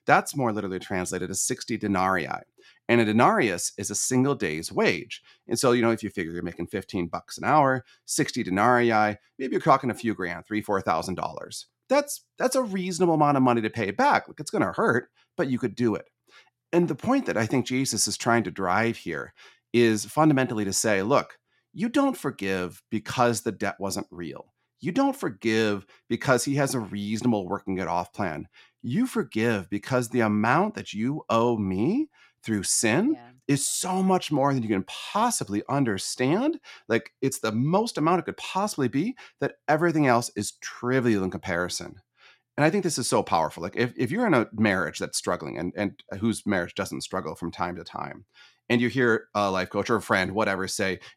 that's more literally translated as 60 denarii. And a denarius is a single day's wage. And so, you know, if you figure you're making 15 bucks an hour, 60 denarii, maybe you're talking a few grand, three, $4,000. That's a reasonable amount of money to pay back. Look, it's going to hurt, but you could do it. And the point that I think Jesus is trying to drive here is fundamentally to say, look, you don't forgive because the debt wasn't real. You don't forgive because he has a reasonable working it off plan. You forgive because the amount that you owe me through sin yeah. is so much more than you can possibly understand. Like it's the most amount it could possibly be that everything else is trivial in comparison. And I think this is so powerful. Like if, if you're in a marriage that's struggling and, and whose marriage doesn't struggle from time to time, and you hear a life coach or a friend, whatever, say,